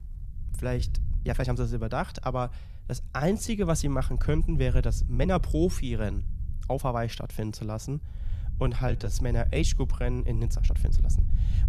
vielleicht, ja vielleicht haben sie das überdacht, aber das Einzige, was sie machen könnten, wäre das Männer-Profi-Rennen auf Hawaii stattfinden zu lassen, und halt das Männer-Age Group-Rennen in Nizza stattfinden zu lassen.